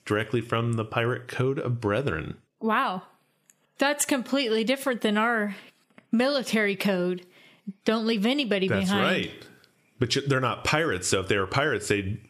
directly from the pirate code of brethren. Wow. That's completely different than our military code. Don't leave anybody That's behind. That's right. But they're not pirates. So, if they were pirates, they'd.